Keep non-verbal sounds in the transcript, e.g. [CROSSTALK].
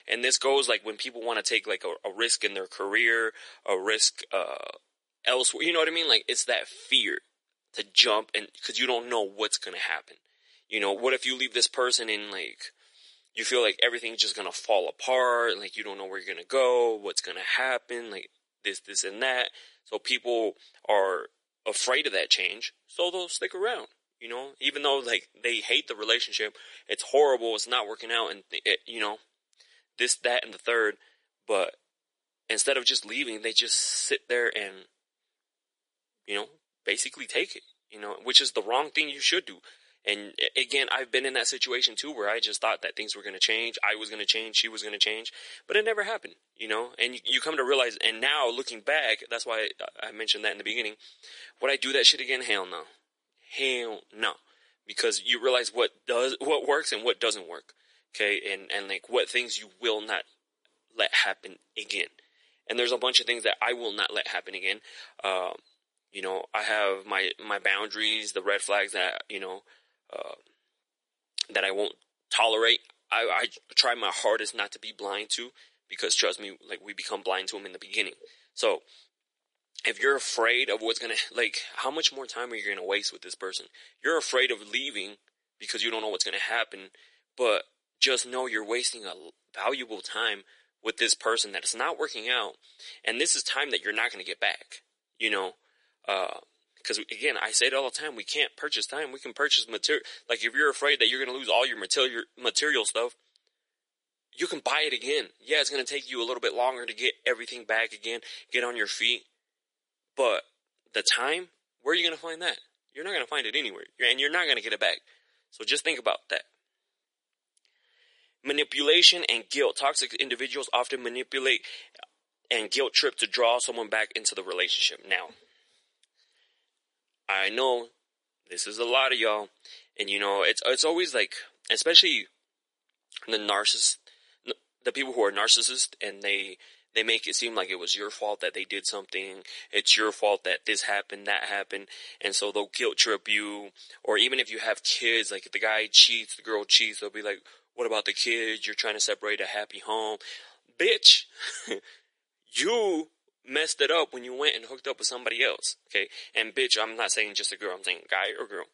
And this goes like when people want to take like a, a risk in their career, a risk uh elsewhere. You know what I mean? Like it's that fear. To jump and because you don't know what's gonna happen, you know what if you leave this person and like you feel like everything's just gonna fall apart, and, like you don't know where you're gonna go, what's gonna happen, like this, this and that. So people are afraid of that change, so they'll stick around, you know, even though like they hate the relationship, it's horrible, it's not working out, and it, you know, this, that, and the third. But instead of just leaving, they just sit there and you know basically take it you know which is the wrong thing you should do and again i've been in that situation too where i just thought that things were going to change i was going to change she was going to change but it never happened you know and you come to realize and now looking back that's why i mentioned that in the beginning Would i do that shit again hell no hell no because you realize what does what works and what doesn't work okay and and like what things you will not let happen again and there's a bunch of things that i will not let happen again um uh, you know, I have my my boundaries, the red flags that you know uh, that I won't tolerate. I, I try my hardest not to be blind to, because trust me, like we become blind to them in the beginning. So, if you're afraid of what's gonna like, how much more time are you gonna waste with this person? You're afraid of leaving because you don't know what's gonna happen, but just know you're wasting a valuable time with this person that is not working out, and this is time that you're not gonna get back. You know. Because uh, again, I say it all the time. We can't purchase time. We can purchase material. Like if you're afraid that you're going to lose all your material material stuff, you can buy it again. Yeah, it's going to take you a little bit longer to get everything back again. Get on your feet. But the time, where are you going to find that? You're not going to find it anywhere, and you're not going to get it back. So just think about that. Manipulation and guilt. Toxic individuals often manipulate and guilt trip to draw someone back into the relationship. Now. I know this is a lot of y'all. And, you know, it's it's always like, especially the narcissist, the people who are narcissists and they they make it seem like it was your fault that they did something. It's your fault that this happened, that happened. And so they'll guilt trip you. Or even if you have kids like if the guy cheats, the girl cheats, they'll be like, what about the kids? You're trying to separate a happy home, bitch. [LAUGHS] you. Messed it up when you went and hooked up with somebody else, okay? And bitch, I'm not saying just a girl. I'm saying guy or girl,